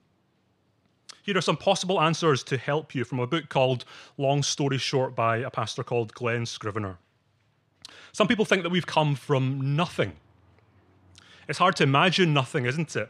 Here are some possible answers to help you from a book called Long Story Short by a pastor called Glenn Scrivener. Some people think that we've come from nothing. It's hard to imagine nothing, isn't it?